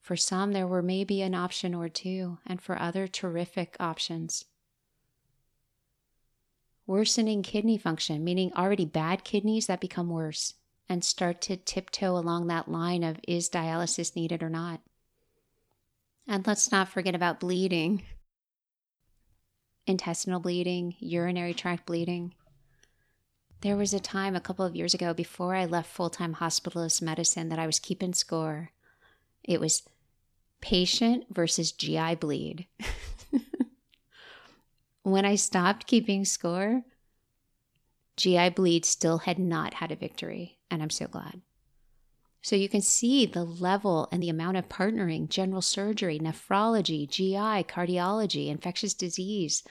for some there were maybe an option or two and for other terrific options worsening kidney function meaning already bad kidneys that become worse and start to tiptoe along that line of is dialysis needed or not and let's not forget about bleeding Intestinal bleeding, urinary tract bleeding. There was a time a couple of years ago before I left full time hospitalist medicine that I was keeping score. It was patient versus GI bleed. when I stopped keeping score, GI bleed still had not had a victory. And I'm so glad. So you can see the level and the amount of partnering, general surgery, nephrology, GI, cardiology, infectious disease.